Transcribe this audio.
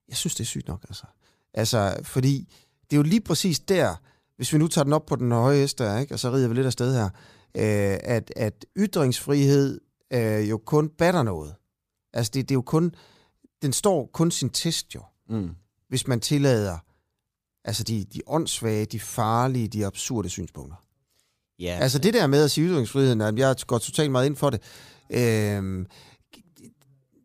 jeg synes, det er sygt nok. Altså, altså fordi... Det er jo lige præcis der. Hvis vi nu tager den op på den høje ikke, og så rider vi lidt af sted her. Øh, at, at ytringsfrihed er øh, jo kun batter noget. Altså det, det er jo kun. Den står kun sin test, jo. Mm. Hvis man tillader altså de, de åndssvage, de farlige, de absurde synspunkter. Yeah, altså det der med at sige ytringsfriheden, jeg er godt totalt meget ind for det. Øh,